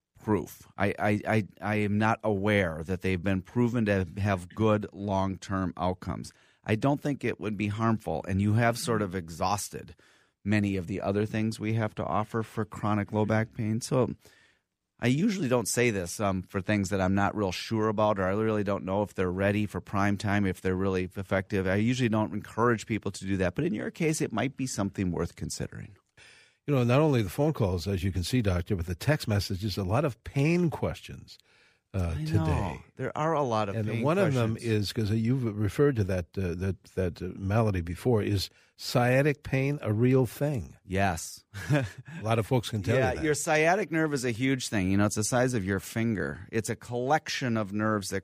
proof. I, I, I, I am not aware that they've been proven to have good long term outcomes. I don't think it would be harmful, and you have sort of exhausted many of the other things we have to offer for chronic low back pain. So I usually don't say this um, for things that I'm not real sure about, or I really don't know if they're ready for prime time, if they're really effective. I usually don't encourage people to do that, but in your case, it might be something worth considering. You know, not only the phone calls, as you can see, doctor, but the text messages, a lot of pain questions. Uh, I know. Today, there are a lot of and pain one questions. of them is because you've referred to that uh, that that uh, malady before is sciatic pain a real thing? Yes, a lot of folks can tell yeah, you that your sciatic nerve is a huge thing. You know, it's the size of your finger. It's a collection of nerves